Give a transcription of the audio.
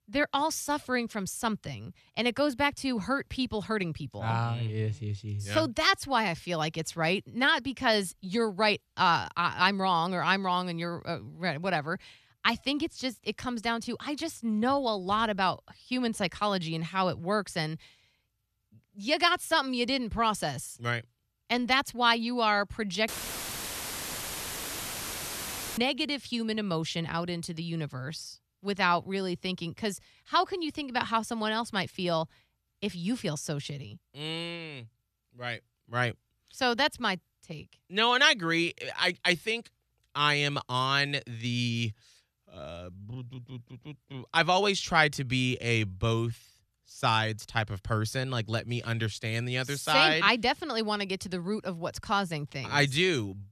They're all suffering from something. And it goes back to hurt people hurting people. Uh, yes, yes, yes. Yeah. So that's why I feel like it's right. Not because you're right, uh, I, I'm wrong, or I'm wrong, and you're uh, right, whatever. I think it's just, it comes down to I just know a lot about human psychology and how it works. And you got something you didn't process. Right. And that's why you are projecting negative human emotion out into the universe. Without really thinking, because how can you think about how someone else might feel if you feel so shitty? Mm, right, right. So that's my take. No, and I agree. I, I think I am on the. Uh, I've always tried to be a both sides type of person. Like, let me understand the other Same, side. I definitely want to get to the root of what's causing things. I do,